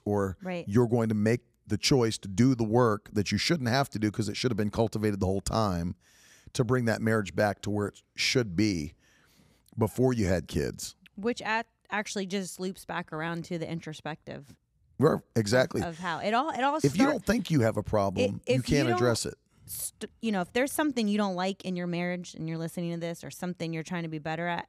or right. you're going to make the choice to do the work that you shouldn't have to do because it should have been cultivated the whole time to bring that marriage back to where it should be before you had kids. Which at actually just loops back around to the introspective exactly. of, of how it all starts. It all if start, you don't think you have a problem, it, you can't you address it. St- you know, if there's something you don't like in your marriage and you're listening to this or something you're trying to be better at,